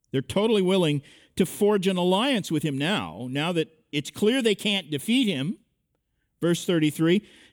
they're totally willing to forge an alliance with him now now that it's clear they can't defeat him verse thirty